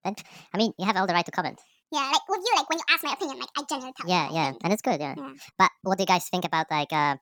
then, I mean, you have all the right to comment. Yeah. Like with you, like when you ask my opinion, like I genuinely tell yeah, you. Yeah. Yeah. And it's good. Yeah. Yeah. But what do you guys think about like uh